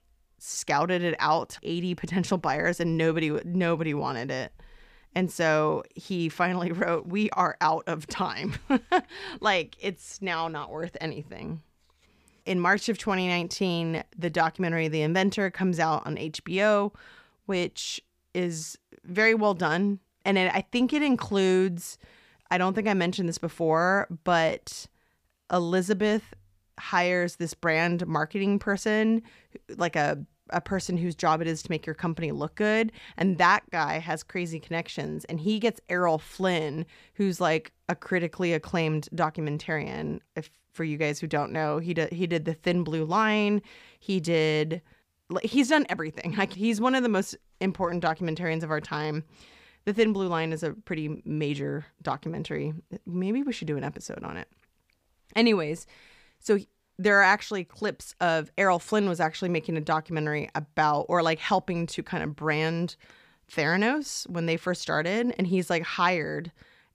scouted it out to 80 potential buyers and nobody nobody wanted it and so he finally wrote, We are out of time. like, it's now not worth anything. In March of 2019, the documentary The Inventor comes out on HBO, which is very well done. And it, I think it includes, I don't think I mentioned this before, but Elizabeth hires this brand marketing person, like a. A person whose job it is to make your company look good, and that guy has crazy connections, and he gets Errol Flynn, who's like a critically acclaimed documentarian. If for you guys who don't know, he did he did the Thin Blue Line, he did, he's done everything. Like he's one of the most important documentarians of our time. The Thin Blue Line is a pretty major documentary. Maybe we should do an episode on it. Anyways, so. there are actually clips of Errol Flynn was actually making a documentary about, or like helping to kind of brand Theranos when they first started, and he's like hired.